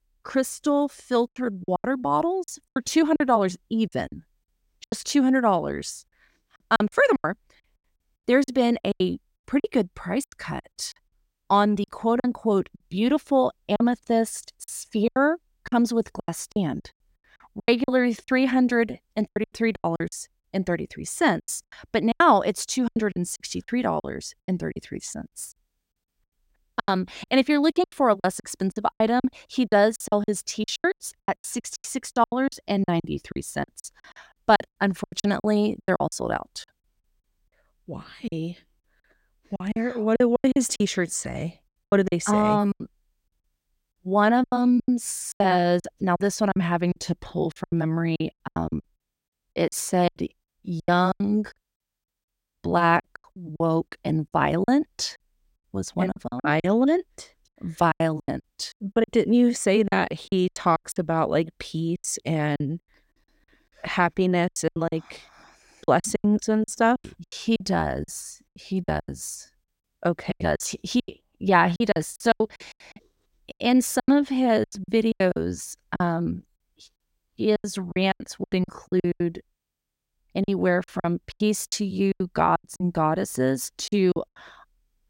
crystal filtered water bottles for $200 even just $200 um, furthermore there's been a pretty good price cut on the quote unquote beautiful amethyst sphere comes with glass stand Regularly $333.33, but now it's $263.33. Um, and if you're looking for a less expensive item, he does sell his t shirts at $66.93, but unfortunately, they're all sold out. Why? Why are, what do what his t shirts say? What do they say? Um, one of them says now this one i'm having to pull from memory um it said young black woke and violent was one and of them violent violent but didn't you say that he talks about like peace and happiness and like blessings and stuff he does he does okay he does he, he yeah he does so in some of his videos um his rants would include anywhere from peace to you gods and goddesses to